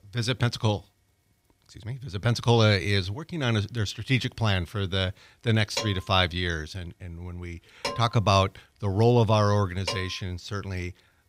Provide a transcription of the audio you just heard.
visit Pensacola. Excuse me. Because Pensacola is working on a, their strategic plan for the, the next three to five years, and, and when we talk about the role of our organization, certainly